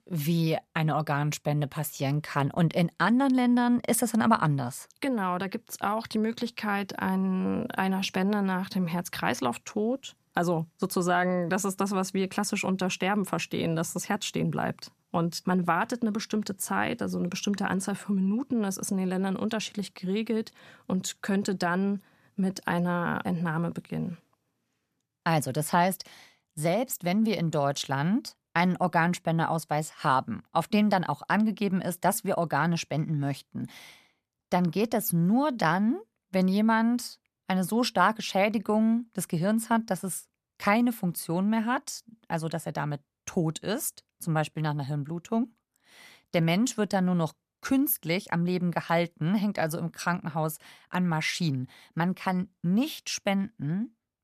wie eine Organspende passieren kann. Und in anderen Ländern ist das dann aber anders. Genau, da gibt es auch die Möglichkeit ein, einer Spende nach dem Herzkreislauf tot. Also sozusagen das ist das, was wir klassisch unter Sterben verstehen, dass das Herz stehen bleibt. Und man wartet eine bestimmte Zeit, also eine bestimmte Anzahl von Minuten. Das ist in den Ländern unterschiedlich geregelt und könnte dann mit einer Entnahme beginnen. Also, das heißt, selbst wenn wir in Deutschland einen Organspendeausweis haben, auf dem dann auch angegeben ist, dass wir Organe spenden möchten, dann geht das nur dann, wenn jemand eine so starke Schädigung des Gehirns hat, dass es keine Funktion mehr hat, also dass er damit tot ist. Zum Beispiel nach einer Hirnblutung. Der Mensch wird dann nur noch künstlich am Leben gehalten, hängt also im Krankenhaus an Maschinen. Man kann nicht spenden,